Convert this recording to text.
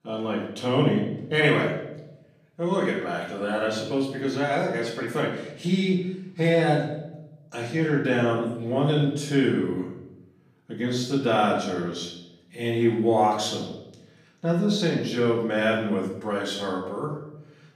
unlike Tony. Anyway, we'll get back to that, I suppose, because I think that's pretty funny. He had a hitter down one and two against the Dodgers, and he walks him. Now, this ain't Joe Madden with Bryce Harper.